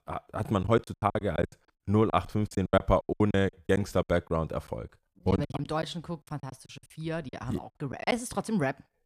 hat man heutzutage als 0815 Rapper ohne Gangster Background Erfolg? Ja, und wenn ab, ich im Deutschen gucke, fantastische vier, die haben die, auch gerappt. es ist trotzdem Rap.